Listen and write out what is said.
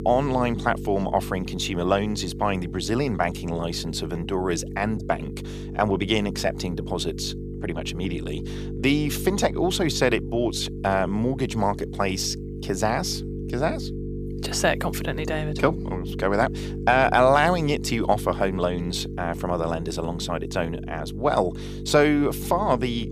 online platform offering consumer loans, is buying the Brazilian banking license of Honduras and Bank and will begin accepting deposits pretty much immediately. The fintech also said it bought uh, mortgage marketplace Kazas Kazaz? Just say it confidently, David. Cool. We'll just go with that. Uh, allowing it to offer home loans uh, from other lenders alongside its own as well. So far, the